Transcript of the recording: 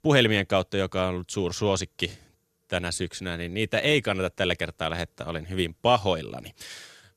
puhelmien kautta, joka on ollut suur suosikki tänä syksynä, niin niitä ei kannata tällä kertaa lähettää, olen hyvin pahoillani.